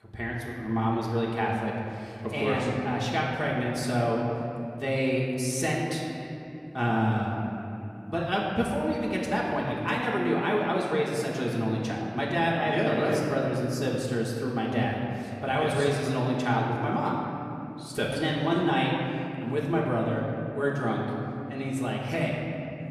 her parents her mom was really catholic of course. and uh, she got pregnant so they sent uh, but uh, before we even get to that point, like I never knew I I was raised essentially as an only child. My dad I have yeah, many right. brothers and sisters through my dad, but I was yes. raised as an only child with my mom. Steps and sideways. then one night I'm with my brother. We're drunk, and he's like, "Hey,